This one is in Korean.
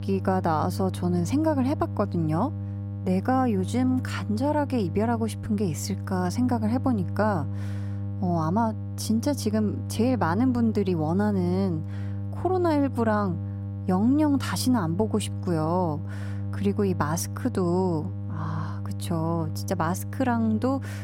나와서 저는 생각을 해봤거든요. 내가 요즘 간절하게 이별하고 싶은 게 있을까 생각을 해보니까, 어, 아마 진짜 지금 제일 많은 분들이 원하는 코로나19랑 영영 다시는 안 보고 싶고요. 그리고 이 마스크도, 아, 그쵸. 진짜 마스크랑도